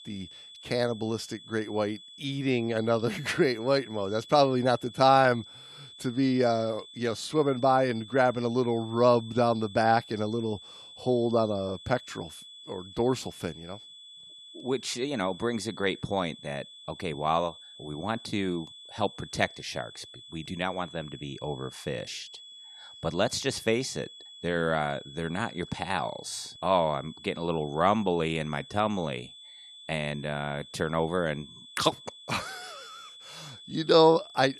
the cannibalistic great white eating another great white mode that's probably not the time to be, uh, you know, swimming by and grabbing a little rub down the back and a little hold on a pectoral or dorsal fin, you know, which you know brings a great point that okay, while we want to help protect the sharks, we do not want them to be overfished. But let's just face it, they're uh, they're not your pals. Oh, I'm getting a little rumbly in my tummy, and uh, turn over and. You know, I,